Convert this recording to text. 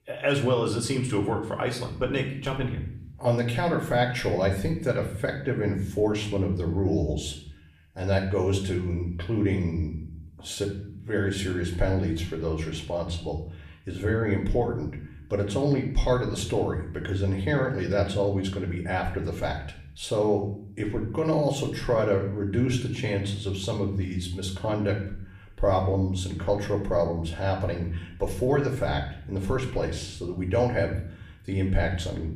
as well as it seems to have worked for Iceland. But, Nick, jump in here. On the counterfactual, I think that effective enforcement of the rules, and that goes to including very serious penalties for those responsible, is very important. But it's only part of the story because inherently that's always going to be after the fact. So, if we're going to also try to reduce the chances of some of these misconduct problems and cultural problems happening before the fact in the first place, so that we don't have the impacts on,